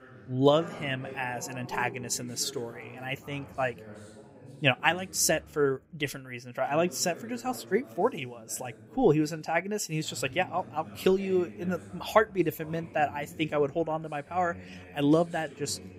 love him as an antagonist in this story. And I think like, you know, I liked set for different reasons. Right? I liked set for just how straightforward he was. Like, cool. He was an antagonist, and he was just like, yeah, I'll, I'll kill you in a heartbeat if it meant that. I think I would hold on to my power. I love that. Just